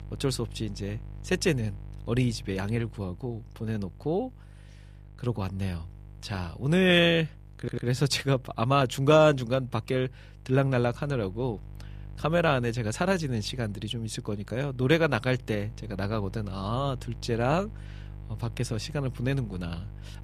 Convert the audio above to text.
어쩔 수 없이 이제 셋째는 어린이집에 양해를 구하고 보내놓고 그러고 왔네요 자 오늘 그래서 제가 아마 중간중간 밖을 들락날락 하느라고 카메라 안에 제가 사라지는 시간들이 좀 있을 거니까요. 노래가 나갈 때 제가 나가거든. 아, 둘째랑 밖에서 시간을 보내는구나.